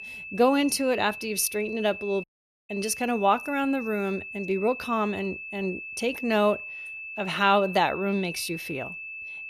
go into it after you've straightened it up a little and just kind of walk around the room and be real calm and and take note of how that room makes you feel